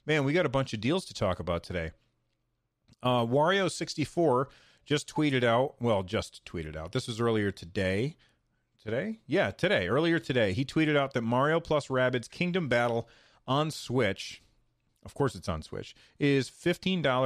man, we got a bunch of deals to talk about today. Uh, Wario sixty four just tweeted out. Well, just tweeted out. This was earlier today. Today, yeah, today, earlier today, he tweeted out that Mario plus Rabbits Kingdom Battle on Switch. Of course, it's on Switch, it is